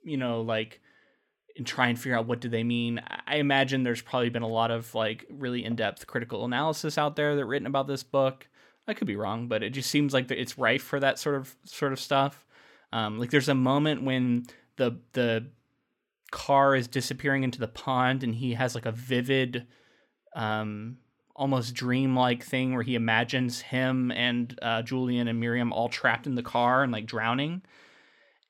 you know, like, and try and figure out what do they mean. I imagine there's probably been a lot of, like, really in depth critical analysis out there that are written about this book. I could be wrong, but it just seems like it's rife for that sort of sort of stuff. Um, like, there's a moment when the, the car is disappearing into the pond and he has, like, a vivid, um, almost dreamlike thing where he imagines him and uh, julian and miriam all trapped in the car and like drowning